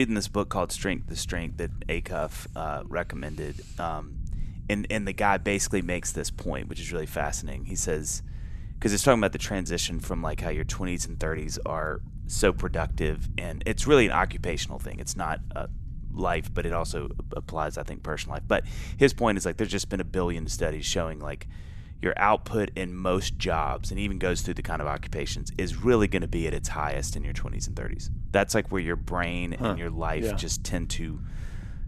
this book called "Strength," the strength that Acuff uh, recommended, um, and and the guy basically makes this point, which is really fascinating. He says because it's talking about the transition from like how your 20s and 30s are so productive, and it's really an occupational thing. It's not a life but it also applies i think personal life but his point is like there's just been a billion studies showing like your output in most jobs and even goes through the kind of occupations is really going to be at its highest in your 20s and 30s that's like where your brain huh. and your life yeah. just tend to